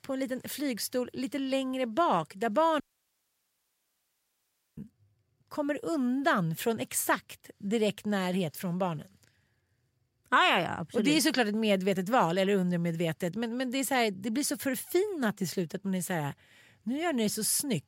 på en liten flygstol lite längre bak där barnen kommer undan från exakt direkt närhet från barnen. Ja, ja, ja Och det är såklart ett medvetet val, eller undermedvetet. Men, men det, är så här, det blir så förfinat till slut. Att man är så här, nu gör ni det så